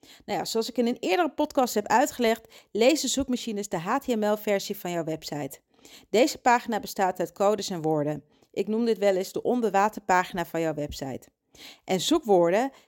Nou ja, zoals ik in een eerdere podcast heb uitgelegd, lezen de zoekmachines de HTML-versie van jouw website. Deze pagina bestaat uit codes en woorden. Ik noem dit wel eens de onderwaterpagina van jouw website. En zoekwoorden